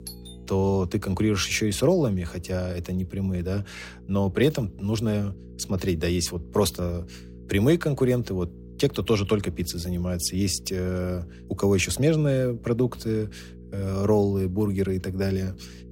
то ты конкурируешь еще и с роллами, хотя это не прямые, да. Но при этом нужно смотреть, да, есть вот просто прямые конкуренты, вот кто тоже только пиццей занимается есть у кого еще смежные продукты роллы бургеры и так далее